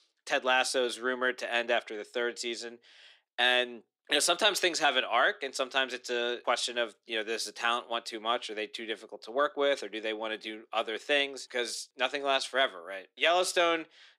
Ted Lasso's rumored to end after the third season. And you know sometimes things have an arc, and sometimes it's a question of, you know, does the talent want too much? Are they too difficult to work with? or do they want to do other things? Because nothing lasts forever, right? Yellowstone